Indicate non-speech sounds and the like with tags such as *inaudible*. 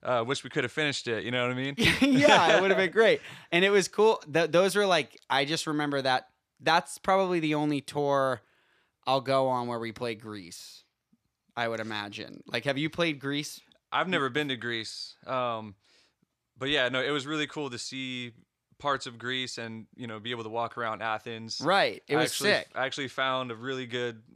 wish we could have finished it. You know what I mean? *laughs* yeah, it would have been great. And it was cool. Th- those were like I just remember that. That's probably the only tour I'll go on where we play Greece. I would imagine. Like, have you played Greece? I've never been to Greece, um, but yeah, no. It was really cool to see. Parts of Greece and you know be able to walk around Athens. Right, it I was actually, sick. I actually found a really good